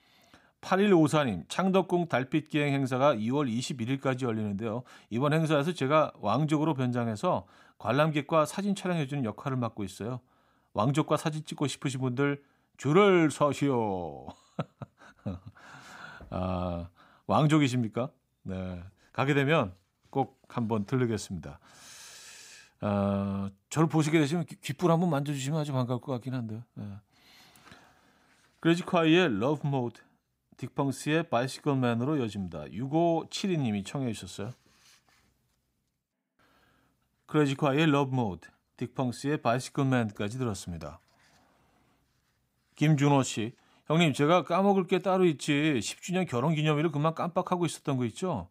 8.154님, 창덕궁 달빛기행 행사가 2월 21일까지 열리는데요. 이번 행사에서 제가 왕족으로 변장해서 관람객과 사진 촬영해주는 역할을 맡고 있어요. 왕족과 사진 찍고 싶으신 분들, 주를 서시오. 아, 왕족이십니까? 네 가게 되면 꼭 한번 들르겠습니다. 아, 저를 보시게 되시면 귀, 귓불 한번 만져주시면 아주 반가울 것 같긴 한데요. 크레지 네. 콰이의 러브모드. 딕펑스의 바이시클맨으로 여집니다. 6572님이 청해 주셨어요. 크래지 콰이의 러브모드. 딕펑스의 바이시클맨까지 들었습니다. 김준호 씨. 형님, 제가 까먹을 게 따로 있지. 10주년 결혼 기념일을 금방 깜빡하고 있었던 거 있죠?